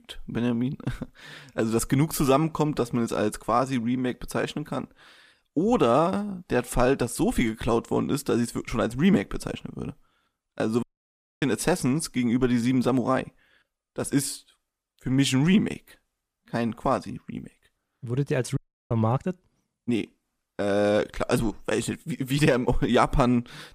Benjamin. Also, dass genug zusammenkommt, dass man es als quasi Remake bezeichnen kann. Oder, der Fall, dass so viel geklaut worden ist, dass ich es schon als Remake bezeichnen würde. Also, sowas 13 Assassins gegenüber die sieben Samurai. Das ist für mich ein Remake. Kein quasi Remake. wurde ihr als Remake vermarktet? Nee. Äh, klar, also weiß ich nicht, wie, wie der im Japan,